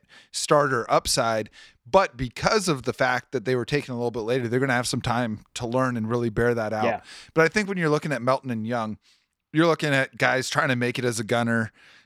starter upside, but because of the fact that they were taken a little bit later, they're going to have some time to learn and really bear that out. Yeah. But I think when you're looking at Melton and Young, you're looking at guys trying to make it as a gunner,